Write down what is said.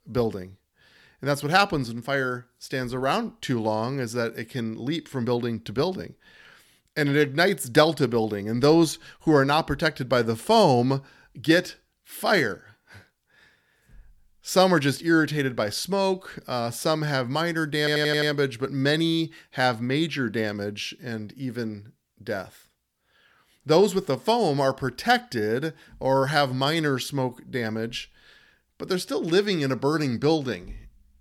building. And that's what happens when fire stands around too long is that it can leap from building to building. And it ignites Delta Building, and those who are not protected by the foam get fire. Some are just irritated by smoke. Uh, some have minor damage, but many have major damage and even death. Those with the foam are protected or have minor smoke damage, but they're still living in a burning building.